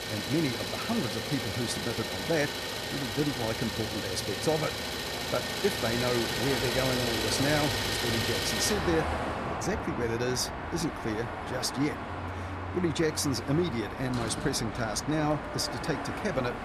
and many of the hundreds of people who submitted on that really didn't like important aspects of it. But if they know where they're going on all this now, as Willie Jackson said there, well, exactly where that is isn't clear just yet. Willie Jackson's immediate and most pressing task now is to take to Cabinet